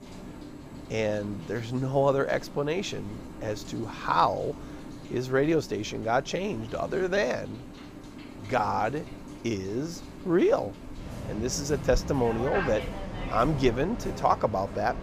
And there's no other explanation as to how his radio station got changed other than God is real. And this is a testimonial that I'm given to talk about that